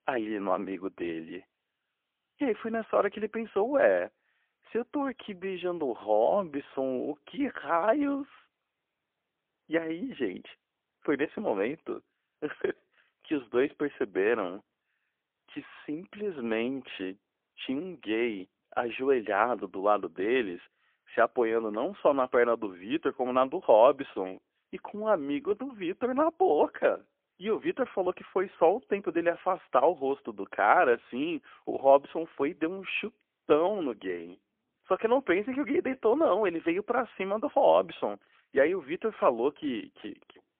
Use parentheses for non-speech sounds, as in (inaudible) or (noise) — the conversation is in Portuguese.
ali no amigo dele. E aí foi nessa hora que ele pensou: ué... Se eu tô aqui beijando o Robson, o que raios? E aí, gente, foi nesse momento (laughs) que os dois perceberam que simplesmente tinha um gay ajoelhado do lado deles, se apoiando não só na perna do Victor, como na do Robson, e com o um amigo do Vitor na boca. E o Victor falou que foi só o tempo dele afastar o rosto do cara, assim, o Robson foi e deu um chutão no gay. Só que não pensem que o gay deitou, não. Ele veio pra cima do Robson. E aí o Vitor falou que, que, que,